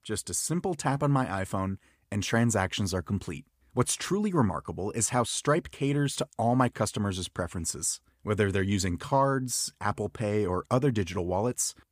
Just a simple tap on my iPhone, and transactions are complete. What's truly remarkable is how Stripe caters to all my customers' preferences. Whether they're using cards, Apple Pay, or other digital wallets,